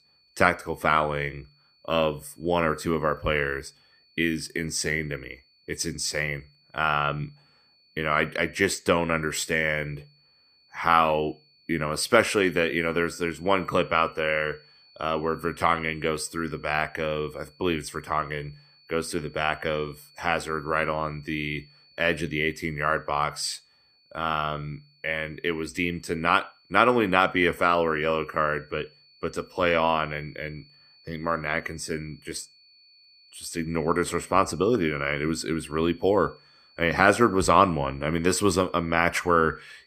tactical fouling of one or two of our players is insane to me. It's insane. Um, you know, I I just don't understand how you know, especially that you know, there's there's one clip out there uh, where Vertangen goes through the back of I believe it's Vertangen, goes through the back of Hazard right on the edge of the 18 yard box. Um, and it was deemed to not not only not be a foul or a yellow card, but but to play on. And and I think Martin Atkinson just just ignored his responsibility tonight. It was it was really poor. I mean Hazard was on one. I mean this was a, a match where